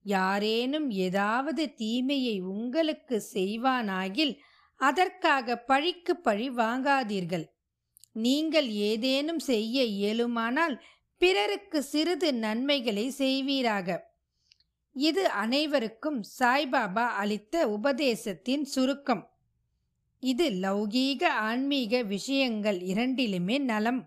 யாரேனும் ஏதாவது தீமையை உங்களுக்கு செய்வானாகில் அதற்காக பழிக்கு பழி வாங்காதீர்கள் நீங்கள் ஏதேனும் செய்ய இயலுமானால் பிறருக்கு சிறிது நன்மைகளை செய்வீராக இது அனைவருக்கும் சாய்பாபா அளித்த உபதேசத்தின் சுருக்கம் இது லௌகீக ஆன்மீக விஷயங்கள் இரண்டிலுமே நலம்